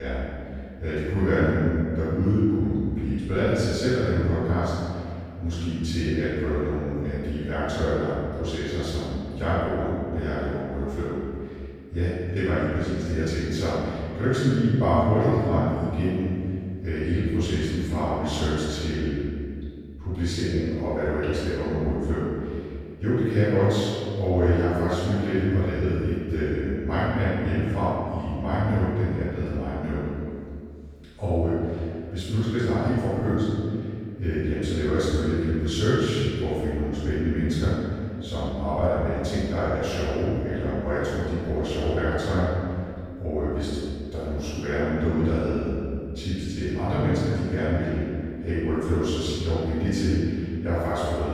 Det kunne være nogen derude, kunne blive inspireret til selv at lave en podcast, og måske til at prøve nogle af de værktøjer eller processer, som jeg bruger, når jeg laver workflow. Ja, det var lige præcis det, jeg tænkte. Så kan du ikke sådan lige bare hurtigt rende igennem hele processen fra research til publicering og hvad du ellers laver med workflow? Jo, det kan jeg godt, og jeg har faktisk snydt lidt og lavet et mindmap hjemmefra i MindNote, den app, der hedder MindNote. Og hvis vi nu skal starte helt fra begyndelsen. Jamen så laver jeg selvfølgelig lidt research. Jeg prøver at finde nogle spændende mennesker, som arbejder med ting, der er sjove, eller hvor jeg tror, de bruger sjove værktøjer. Og hvis der nu skulle være nogen derude, der havde tips til andre mennesker, de gerne ville have i Workflow, så sig dog endelig til. Jeg har faktisk fået